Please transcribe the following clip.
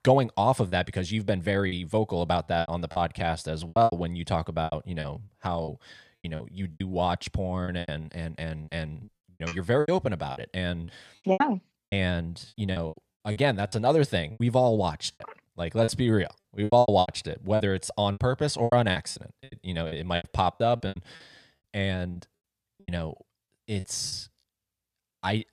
going off of that because you've been very vocal about that on the podcast as well when you talk about, you know, how, you know, you do watch porn and and and and you know, you're very open about it and yeah. And, you know, Again, that's another thing. We've all watched it. Like, let's be real. We've all watched it whether it's on purpose or on accident. It you know, it, it might have popped up and and you know, it's